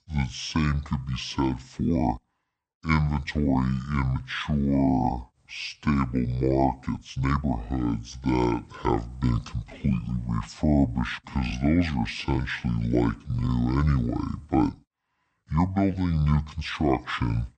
the same could be said for Inventory in mature, stable markets, neighborhoods that have been completely refurbished because those are essentially like new anyway. But you're building new construction,